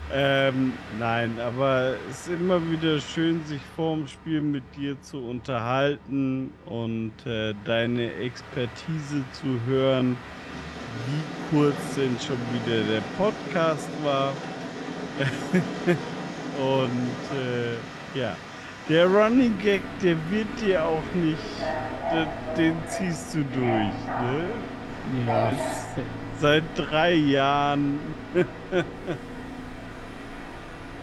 nein, aber es ist immer wieder schön, sich vor dem Spiel mit dir zu unterhalten und äh, deine Expertise zu hören, wie kurz denn schon wieder der Podcast war. und äh, ja, der Running Gag, der wird dir auch nicht, den, den ziehst du durch, ne? Ja. Seit drei Jahren.